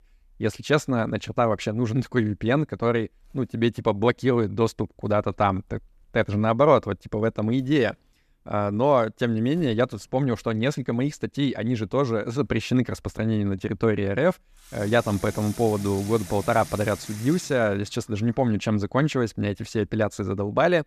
Если честно, на черта вообще нужен такой VPN, который ну, тебе типа блокирует доступ куда-то там. это же наоборот, вот типа в этом и идея. Но, тем не менее, я тут вспомнил, что несколько моих статей они же тоже запрещены к распространению на территории РФ. Я там по этому поводу года-полтора подряд судился. Я, если честно даже не помню, чем закончилось. Меня эти все апелляции задолбали.